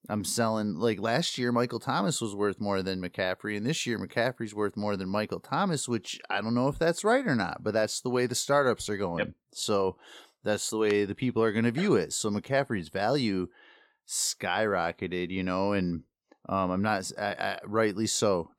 I'm selling. Like last year, Michael Thomas was worth more than McCaffrey. And this year, McCaffrey's worth more than Michael Thomas, which I don't know if that's right or not, but that's the way the startups are going. Yep. So that's the way the people are going to view it. So McCaffrey's value skyrocketed, you know, and. Um, I'm not I, I, rightly so.